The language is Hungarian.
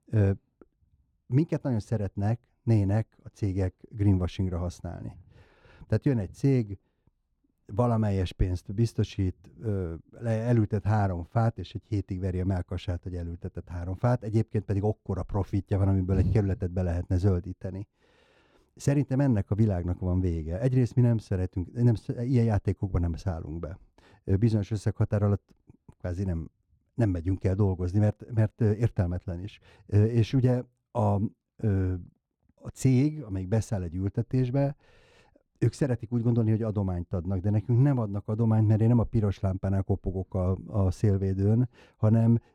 Ö, minket nagyon szeretnek, nének a cégek greenwashingra használni. Tehát jön egy cég, valamelyes pénzt biztosít, elültet három fát, és egy hétig veri a melkasát, hogy elültetett három fát. Egyébként pedig okkora profitja van, amiből egy hmm. kerületet be lehetne zöldíteni. Szerintem ennek a világnak van vége. Egyrészt mi nem szeretünk, nem, ilyen játékokban nem szállunk be. Bizonyos összeghatár alatt kvázi nem, nem megyünk el dolgozni, mert, mert értelmetlen is. És ugye a, a cég, amelyik beszáll egy ültetésbe, ők szeretik úgy gondolni, hogy adományt adnak, de nekünk nem adnak adományt, mert én nem a piros lámpánál kopogok a, a szélvédőn, hanem